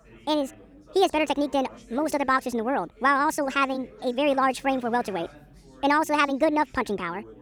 And is he has better technique than most other boxers in the world while also having a very large frame for welterweight and also having good enough punching power